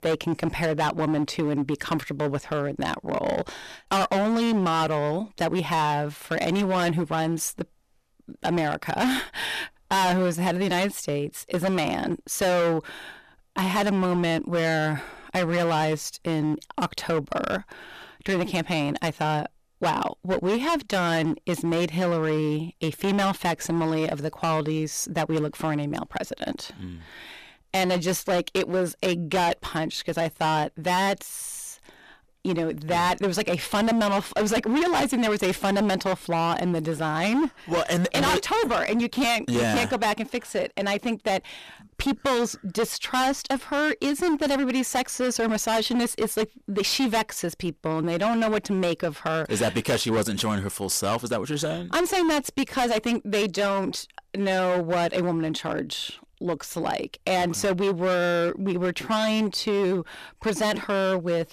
they can compare that woman to and be comfortable with her in that role. Our only model that we have for anyone who runs the America, uh, who is the head of the United States, is a man. So. I had a moment where I realized in October during the campaign I thought wow what we have done is made Hillary a female facsimile of the qualities that we look for in a male president mm. and I just like it was a gut punch because I thought that's you know that yeah. there was like a fundamental it was like realizing there was a fundamental flaw in the design well and, and, and in the, October and you can't yeah. you can't go back and fix it and I think that People's distrust of her isn't that everybody's sexist or misogynist. It's like the, she vexes people, and they don't know what to make of her. Is that because she wasn't showing her full self? Is that what you're saying? I'm saying that's because I think they don't know what a woman in charge. Looks like, and right. so we were we were trying to present her with